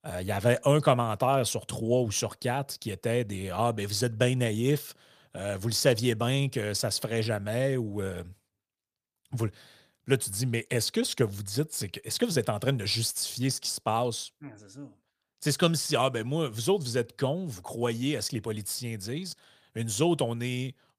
y avait un commentaire sur trois ou sur quatre qui était des, ah, ben vous êtes bien naïf, euh, vous le saviez bien que ça se ferait jamais. ou euh, vous, Là, tu te dis, mais est-ce que ce que vous dites, c'est que, est-ce que vous êtes en train de justifier ce qui se passe? Ouais, c'est ça. C'est comme si, ah, ben moi, vous autres, vous êtes cons, vous croyez à ce que les politiciens disent, mais nous autres, on, est,